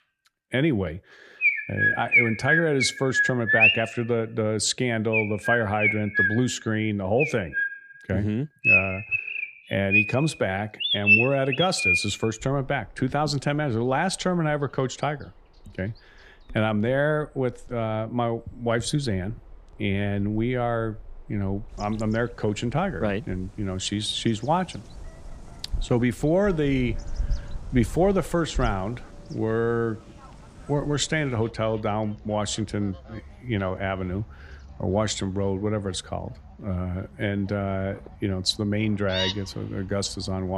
uh anyway, I when Tiger had his first tournament back after the the scandal, the fire hydrant, the blue screen, the whole thing. Okay. Mm-hmm. Uh and he comes back, and we're at Augusta. It's his first tournament back. Two thousand ten, manager, the last tournament I ever coached Tiger. Okay, and I'm there with uh, my wife Suzanne, and we are, you know, I'm, I'm there coaching Tiger, right? And you know, she's she's watching. So before the before the first round, we're we're, we're staying at a hotel down Washington, you know, Avenue or Washington Road, whatever it's called, uh, and. Uh, you know, it's the main drag. It's Augusta's on